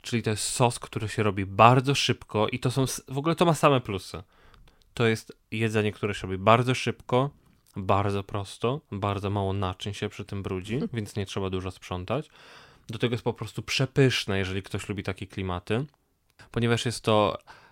Czyli to jest sos, który się robi bardzo szybko i to są. W ogóle to ma same plusy. To jest jedzenie, które się robi bardzo szybko, bardzo prosto. Bardzo mało naczyń się przy tym brudzi, więc nie trzeba dużo sprzątać. Do tego jest po prostu przepyszne, jeżeli ktoś lubi takie klimaty, ponieważ jest to